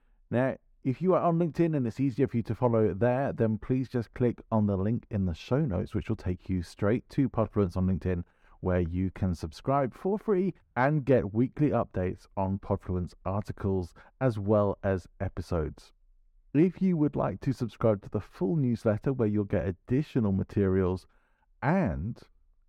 Now, if you are on LinkedIn and it's easier for you to follow there, then please just click on the link in the show notes, which will take you straight to Podfluence on LinkedIn, where you can subscribe for free and get weekly updates on Podfluence articles as well as episodes. If you would like to subscribe to the full newsletter, where you'll get additional materials, and